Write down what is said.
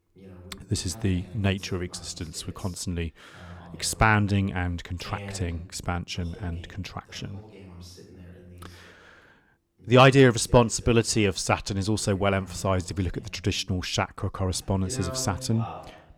this is the nature of existence. we're constantly expanding and contracting, expansion and contraction. the idea of responsibility of saturn is also well emphasized if you look at the traditional chakra correspondences of saturn.